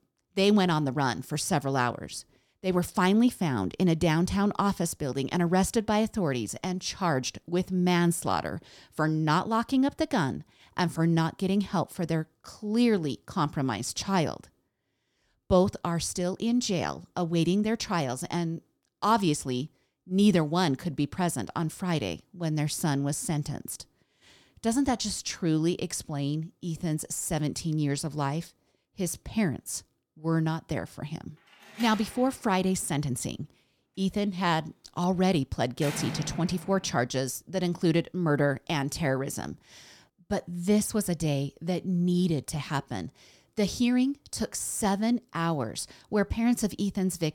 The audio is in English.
they went on the run for several hours. They were finally found in a downtown office building and arrested by authorities and charged with manslaughter for not locking up the gun and for not getting help for their clearly compromised child. Both are still in jail awaiting their trials, and obviously neither one could be present on Friday when their son was sentenced. Doesn't that just truly explain Ethan's 17 years of life? His parents were not there for him. Now, before Friday's sentencing, Ethan had already pled guilty to 24 charges that included murder and terrorism. But this was a day that needed to happen. The hearing took seven hours, where parents of Ethan's